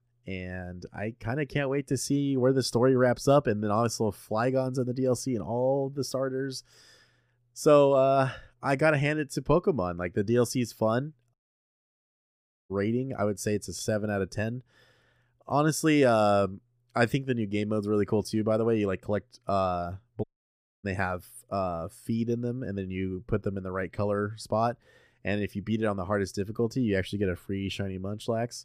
And I kinda can't wait to see where the story wraps up and then all this little fly in the DLC and all the starters. So uh i gotta hand it to pokemon like the dlc is fun uh rating i would say it's a 7 out of 10 honestly Um, i think the new game mode's really cool too by the way you like collect uh balloons and they have uh feed in them and then you put them in the right color spot and if you beat it on the hardest difficulty you actually get a free shiny munchlax